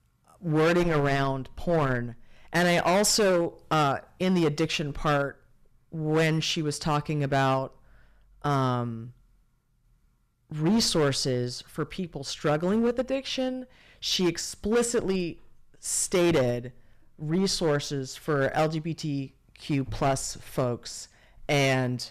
wording around porn and i also uh, in the addiction part when she was talking about um, resources for people struggling with addiction she explicitly stated resources for lgbtq plus folks and